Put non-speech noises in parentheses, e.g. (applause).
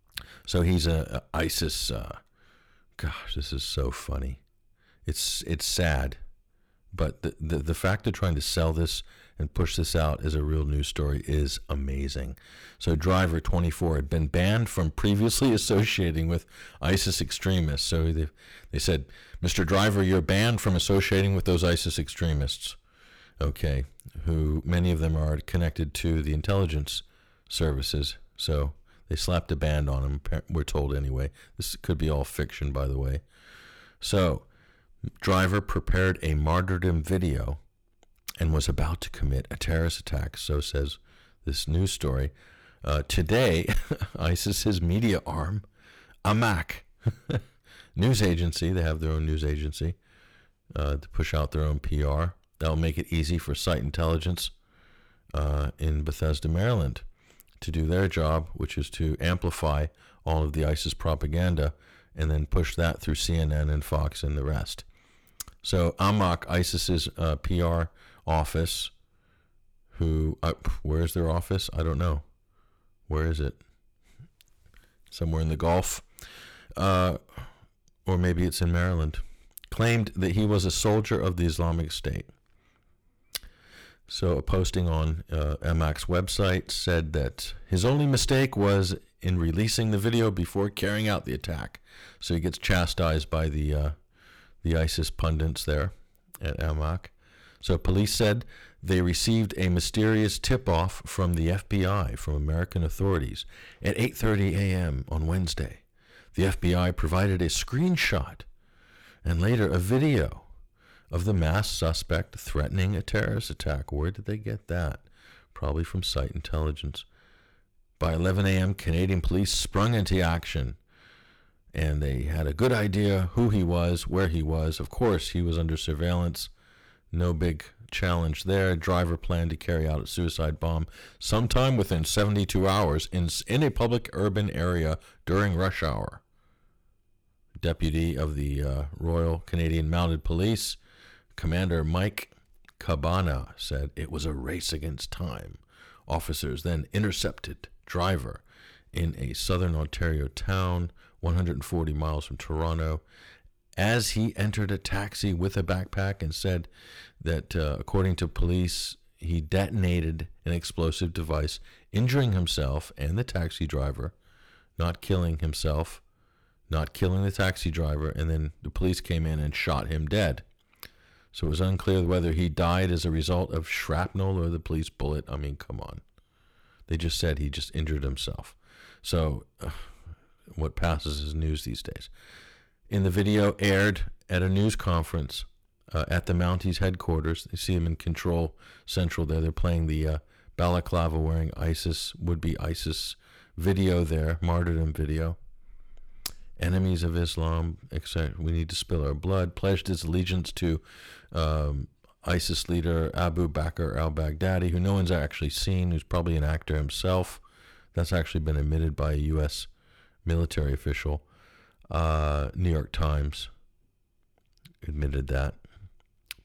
So he's a, a ISIS... Uh, gosh, this is so funny. It's, it's sad. But the, the, the fact they're trying to sell this and push this out as a real news story is amazing. So Driver24 had been banned from previously associating with ISIS extremists. So they, they said, Mr. Driver, you're banned from associating with those ISIS extremists. Okay, who many of them are connected to the intelligence services. So they slapped a band on him, we're told anyway. This could be all fiction, by the way. So Driver prepared a martyrdom video and was about to commit a terrorist attack, so says this news story. Uh, today, (laughs) ISIS's media arm, AMAC, (laughs) news agency, they have their own news agency uh, to push out their own PR, that will make it easy for site intelligence uh, in Bethesda, Maryland, to do their job, which is to amplify all of the ISIS propaganda and then push that through CNN and Fox and the rest. So, Amak, ISIS's uh, PR office, who, uh, where is their office? I don't know. Where is it? Somewhere in the Gulf. Uh, or maybe it's in Maryland, claimed that he was a soldier of the Islamic State. So a posting on uh, Amak's website said that his only mistake was in releasing the video before carrying out the attack. So he gets chastised by the, uh, the ISIS pundits there at Amak. So police said they received a mysterious tip off from the FBI from American authorities at 8:30 a.m. on Wednesday. The FBI provided a screenshot and later a video. Of the mass suspect threatening a terrorist attack. Where did they get that? Probably from site intelligence. By 11 a.m., Canadian police sprung into action and they had a good idea who he was, where he was. Of course, he was under surveillance. No big challenge there. Driver planned to carry out a suicide bomb sometime within 72 hours in a public urban area during rush hour. Deputy of the uh, Royal Canadian Mounted Police. Commander Mike Cabana said it was a race against time officers then intercepted driver in a southern ontario town 140 miles from toronto as he entered a taxi with a backpack and said that uh, according to police he detonated an explosive device injuring himself and the taxi driver not killing himself not killing the taxi driver and then the police came in and shot him dead so it was unclear whether he died as a result of shrapnel or the police bullet. I mean, come on. They just said he just injured himself. So, uh, what passes is news these days. In the video aired at a news conference uh, at the Mounties headquarters, You see him in Control Central there. They're playing the uh, balaclava wearing ISIS, would be ISIS video there, martyrdom video enemies of islam except we need to spill our blood pledged his allegiance to um, isis leader abu bakr al-baghdadi who no one's actually seen who's probably an actor himself that's actually been admitted by a u.s. military official uh, new york times admitted that